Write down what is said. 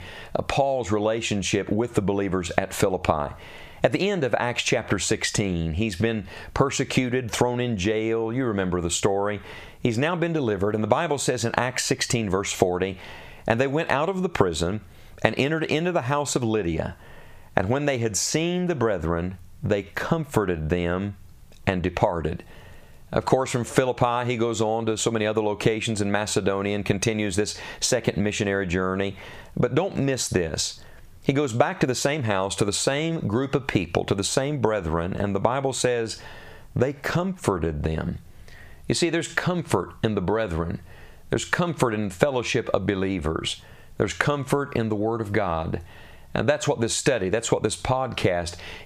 Paul's relationship with the believers at Philippi. At the end of Acts chapter 16, he's been persecuted, thrown in jail. You remember the story. He's now been delivered. And the Bible says in Acts 16, verse 40, And they went out of the prison and entered into the house of Lydia. And when they had seen the brethren, they comforted them and departed. Of course, from Philippi, he goes on to so many other locations in Macedonia and continues this second missionary journey. But don't miss this. He goes back to the same house, to the same group of people, to the same brethren, and the Bible says, they comforted them. You see, there's comfort in the brethren. There's comfort in fellowship of believers. There's comfort in the Word of God. And that's what this study, that's what this podcast